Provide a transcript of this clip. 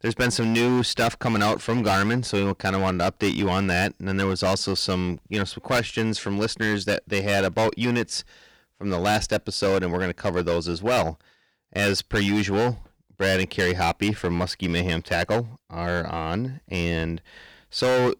there's been some new stuff coming out from Garmin, so we kind of wanted to update you on that. And then there was also some, you know, some questions from listeners that they had about units from the last episode, and we're going to cover those as well, as per usual. Brad and Carrie Hoppy from Muskie Mayhem Tackle are on, and so